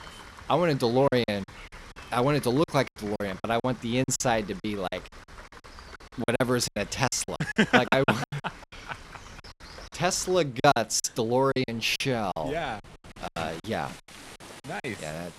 I want a DeLorean. I want it to look like a DeLorean, but I want the inside to be like whatever's in a Tesla. Like I, want Tesla guts, DeLorean shell. Yeah. Uh. Yeah. Nice. Yeah. That,